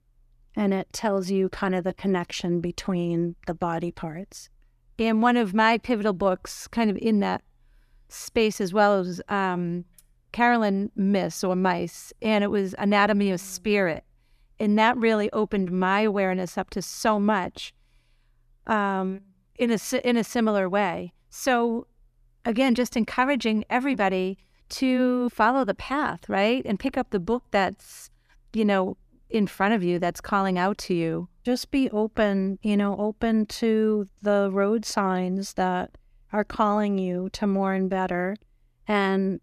and it tells you kind of the connection between the body parts and one of my pivotal books kind of in that space as well as, um, Carolyn Miss or mice, and it was anatomy of spirit. And that really opened my awareness up to so much, um, in a, in a similar way. So again, just encouraging everybody to follow the path, right. And pick up the book that's, you know, in front of you, that's calling out to you, just be open, you know, open to the road signs that, are calling you to more and better, and